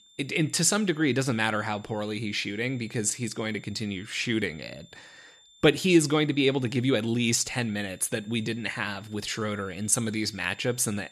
and to some degree it doesn't matter how poorly he's shooting because he's going to continue shooting it but he is going to be able to give you at least 10 minutes that we didn't have with schroeder in some of these matchups in